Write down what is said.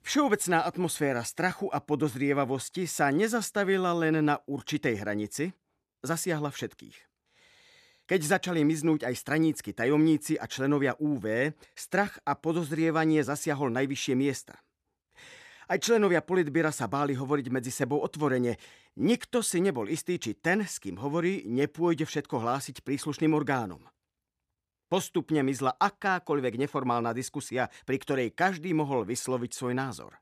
Všeobecná atmosféra strachu a podezřívavosti se nezastavila len na určité hranici, zasiahla všetkých. Keď začali miznout aj stranícky tajomníci a členovia UV, strach a podozrievanie zasiahol najvyššie miesta. Aj členovia politbira sa báli hovoriť medzi sebou otvorene. Nikto si nebol istý, či ten, s kým hovorí, nepůjde všetko hlásiť príslušným orgánom. Postupně mizla akákoľvek neformálna diskusia, pri ktorej každý mohl vysloviť svoj názor.